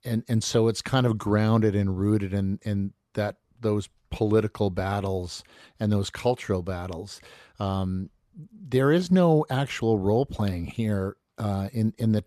and, and so it's kind of grounded and rooted in, in that those political battles and those cultural battles. Um, there is no actual role playing here. Uh, in in the